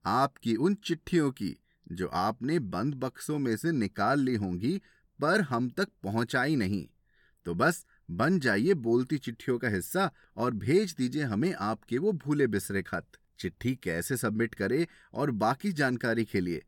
आपकी उन चिट्ठियों की जो आपने बंद बक्सों में से निकाल ली होंगी पर हम तक पहुंचाई नहीं तो बस बन जाइए बोलती चिट्ठियों का हिस्सा और भेज दीजिए हमें आपके वो भूले बिसरे खत चिट्ठी कैसे सबमिट करें और बाकी जानकारी के लिए